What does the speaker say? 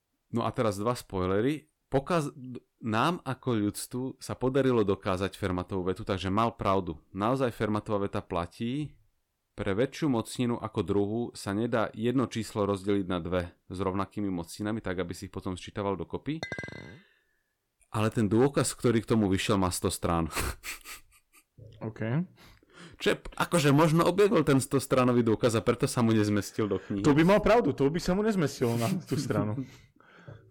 No a teraz dva spoilery. Pokaz, nám ako ľudstvu sa podarilo dokázať fermatovú vetu, takže mal pravdu. Naozaj fermatová veta platí, pre väčšiu mocninu ako druhú sa nedá jedno číslo rozdeliť na dve s rovnakými mocninami, tak aby si ich potom sčítaval dokopy. Ale ten dôkaz, ktorý k tomu vyšiel, má 100 strán. OK. Čep, akože možno objavil ten 100 stránový dôkaz a preto sa mu nezmestil do knihy. To by mal pravdu, to by sa mu nezmestilo na tú stranu.